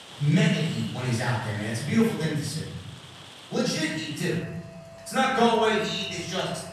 mega heat when he's out there man it's a beautiful thing to see legit heat too it's not go away heat it's just